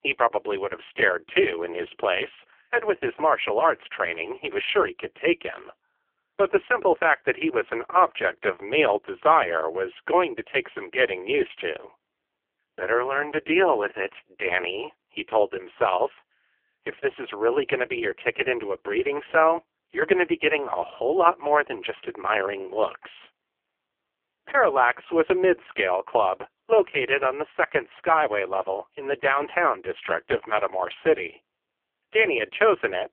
He probably would have stared too in his place, and with his martial arts training, he was sure he could take him. But the simple fact that he was an object of male desire was going to take some getting used to. Better learn to deal with it, Danny, he told himself. If this is really going to be your ticket into a breathing cell, you're going to be getting a whole lot more than just admiring looks. Parallax was a mid scale club located on the second Skyway level in the downtown district of Metamore City. Danny had chosen it